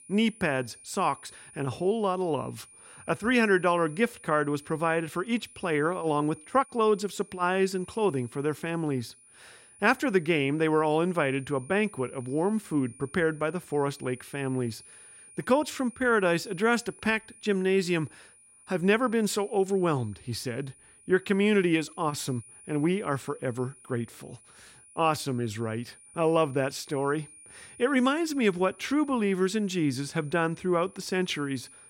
knee pads, socks, and a whole lot of love. A three hundred dollar gift card was provided for each player along with truckloads of supplies and clothing for their families. After the game, they were all invited to a banquet of warm food prepared by the Forest Lake families. The coach from Paradise addressed a packed gymnasium. I've never been so overwhelmed, he said. Your community is awesome, and we are forever grateful. Awesome is right. I love that story. It reminds me of what true believers in Jesus have done throughout the centuries